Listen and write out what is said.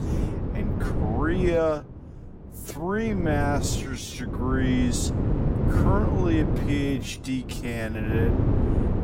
and Korea, three master's degrees. Currently a PhD candidate,